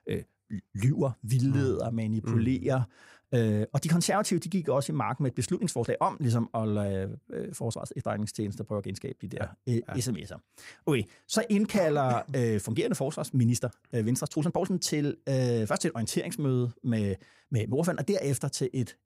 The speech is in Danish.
lyver, vildleder, hmm. manipulerer. Hmm. Øh, og de konservative, de gik også i marken med et beslutningsforslag om, ligesom at lade øh, forsvars- efterretningstjeneste efterretningstjenester prøve at genskabe de der ja. Ja. Æ- SMS'er. Okay. Så indkalder øh, fungerende forsvarsminister øh, Venstres troelsen Poulsen til øh, først til et orienteringsmøde med, med, med ordføren, og derefter til et,